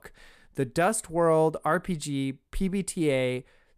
the Dust World RPG PBTA